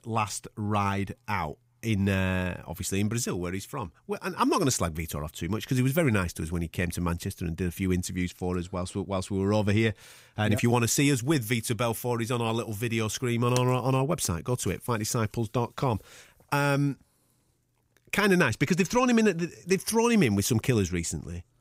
last ride out. In uh, Obviously, in Brazil, where he's from. Well, and I'm not going to slag Vitor off too much because he was very nice to us when he came to Manchester and did a few interviews for us whilst we, whilst we were over here. And yep. if you want to see us with Vitor Belfort, he's on our little video screen on our on our website. Go to it fightdisciples.com. Um, kind of nice because they've thrown, him in at the, they've thrown him in with some killers recently.